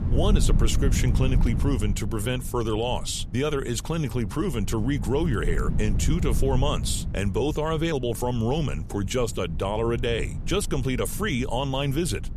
One is a prescription clinically proven to prevent further loss, the other is clinically proven to regrow your hair in two to four months. And both are available from Roman. For just a dollar a day. Just complete a free online visit.